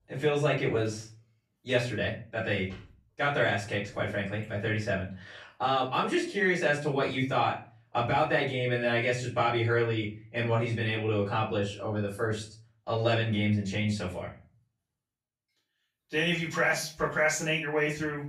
It feels like it was yesterday that they got their ass kicked. Quite frankly, by thirty seven. Uh, I'm just curious as to what you thought about that game, and then I guess just Bobby Hurley and what he's been able to accomplish over the first eleven games and change so far. Did any of you press procrastinate your way through